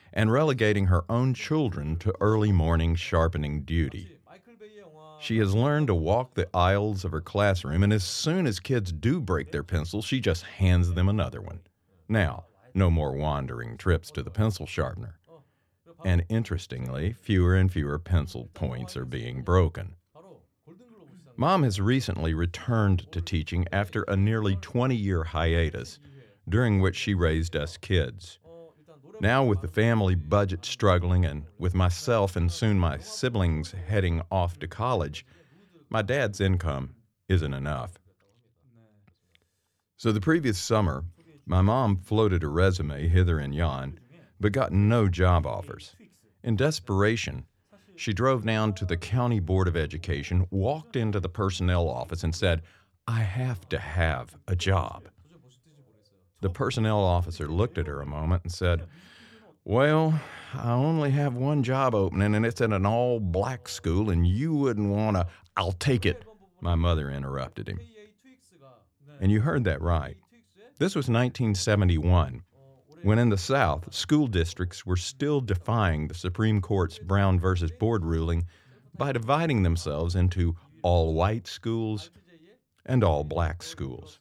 and relegating her own children to early morning sharpening duty she has learned to walk the aisles of her classroom and as soon as kids do break their pencils she just hands them another one now no more wandering trips to the pencil sharpener. And interestingly, fewer and fewer pencil points are being broken. Mom has recently returned to teaching after a nearly 20 year hiatus during which she raised us kids. Now, with the family budget struggling and with myself and soon my siblings heading off to college, my dad's income isn't enough. So the previous summer, my mom floated a resume hither and yon, but got no job offers. In desperation, she drove down to the County Board of Education, walked into the personnel office, and said, I have to have a job. The personnel officer looked at her a moment and said, Well, I only have one job opening, and it's at an all black school, and you wouldn't want to. I'll take it. My mother interrupted him. And you heard that right. This was 1971, when in the South school districts were still defying the Supreme Court's Brown v. Board ruling by dividing themselves into all white schools and all black schools.